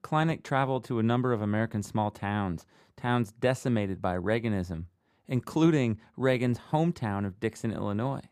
kleinik traveled to a number of american small towns towns decimated by reaganism including reagan's hometown of dixon illinois